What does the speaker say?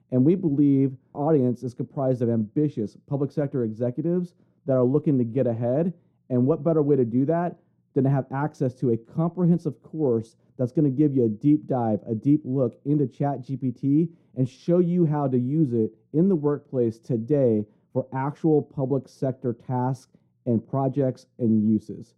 and we believe audience is comprised of ambitious public sector executives that are looking to get ahead and what better way to do that than to have access to a comprehensive course that's going to give you a deep dive, a deep look into chat GPT and show you how to use it in the workplace today for actual public sector tasks and projects and uses.